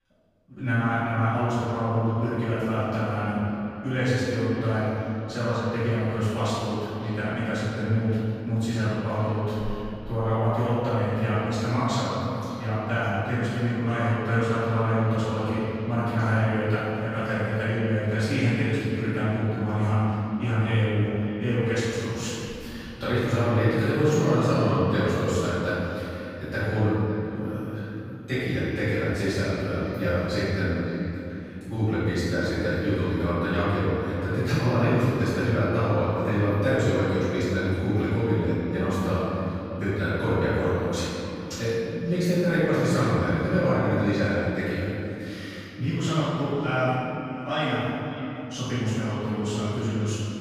nämä, nämä alustapalvelut pyrkivät välttämään yleisesti ottaen sellaiset tekijänoikeusvastuut, mitä, mitä sitten muut, muut sisältöpalvelut tuota, ovat jo ottaneet ja mistä maksavat. Ja tähän tietysti niin kuin aiheuttaa, jos ajatellaan EU-tasollakin, markkinahäiriöitä, epäterveitä ilmiöitä ja siihen tietysti pyritään puuttumaan ihan, ihan EU, EU-keskustelussa. Mutta Risto Salminen, ettekö te voisi suoraan sanoa teostossa, että, että kun tekijät tekevät sisältöä ja sitten Google pistää sitä YouTuben kautta jakeluun, että te tavallaan edustatte sitä hyvää tahoa, ja teillä on täysi oikeus pistää nyt Google koville ja nostaa, pyytää kovempia korvauksia. E, Miksi te ette riippaasti sano näin, että me vaadimme nyt lisää näille tekijöille? Niin kuin sanottu, ää, aina sopimusneuvotteluissa on kysymys